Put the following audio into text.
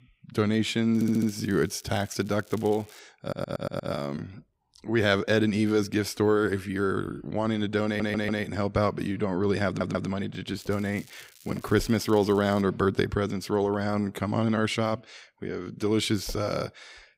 donations you it's tax deductible um, we have ed and eva's gift store if you're wanting to donate and help out but you don't really have the money to just donate when christmas rolls around or birthday presents roll around come on in our shop we have delicious uh,